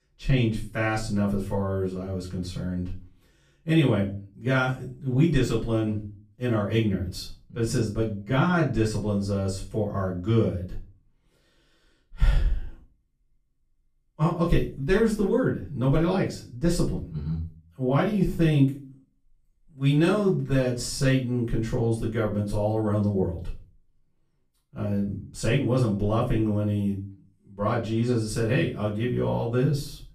change fast enough as far as I was concerned. Anyway, God, we discipline in our ignorance. But it says, but God disciplines us for our good. Well, okay, there's the word nobody likes discipline. Mm-hmm. Why do you think we know that Satan controls the governments all around the world? Uh, Satan wasn't bluffing when he brought Jesus and said, hey, I'll give you all this